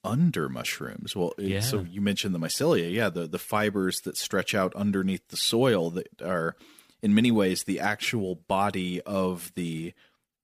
Under mushrooms. Well, yeah. it, so you mentioned the mycelia. Yeah, the, the fibers that stretch out underneath the soil that are in many ways the actual body of the,